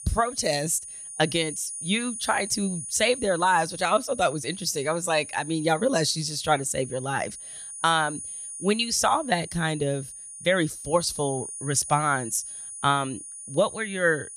protest against you, trying to save their lives, which I also thought was interesting. I was like, I mean, y'all realize she's just trying to save your life. Um, when you saw that kind of very forceful response, um, what were your